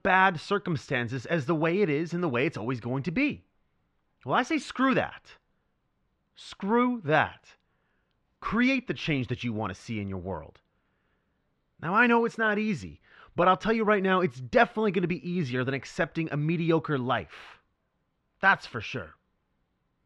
bad circumstances as the way it is and the way it's always going to be. Well, I say screw that. Screw that. Create the change that you want to see in your world. Now, I know it's not easy, but I'll tell you right now, it's definitely going to be easier than accepting a mediocre life. That's for sure.